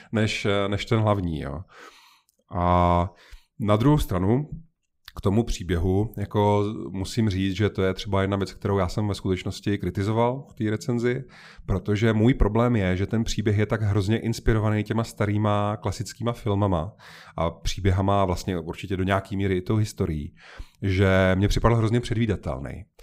než, než ten hlavní. Jo. A na druhou stranu k tomu příběhu jako musím říct, že to je třeba jedna věc, kterou já jsem ve skutečnosti kritizoval v té recenzi, protože můj problém je, že ten příběh je tak hrozně inspirovaný těma starýma klasickýma filmama a příběh má vlastně určitě do nějaký míry i tou historií že mě připadal hrozně předvídatelný.